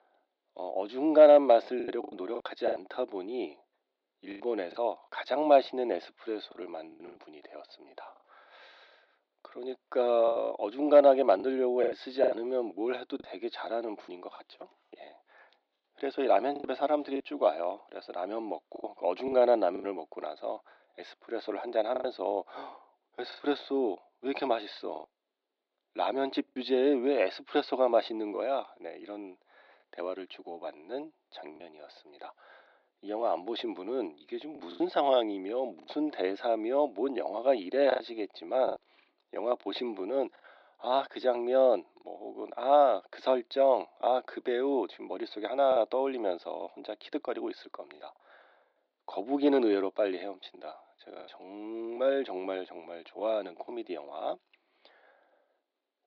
어, 어중간한 맛을 내려고 노력하지 않다 보니 일본에서 가장 맛있는 에스프레소를 만드는 분이 되었습니다. 그러니까 어중간하게 만들려고 애쓰지 않으면 뭘 해도 되게 잘하는 분인 것 같죠? 예. 그래서 이 라면집에 사람들이 쭉 와요. 그래서 라면 먹고 그 어중간한 라면을 먹고 나서 에스프레소를 한잔 하면서 허! 에스프레소 왜 이렇게 맛있어? 라면집 주제에 왜 에스프레소가 맛있는 거야? 네, 이런 대화를 주고받는 장면이었습니다. 이 영화 안 보신 분은 이게 지금 무슨 상황이며, 무슨 대사며, 뭔 영화가 이래 하시겠지만, 영화 보신 분은, 아, 그 장면, 뭐 혹은, 아, 그 설정, 아, 그 배우, 지금 머릿속에 하나하나 떠올리면서 혼자 키득거리고 있을 겁니다. 거북이는 의외로 빨리 헤엄친다. 제가 정말, 정말, 정말 좋아하는 코미디 영화.